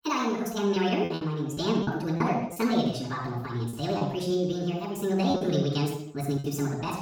and I am your host and narrator and my name is Dan and welcome to another Sunday edition of Optimal Finance Daily I appreciate you being here every single day including weekends listening to some of the best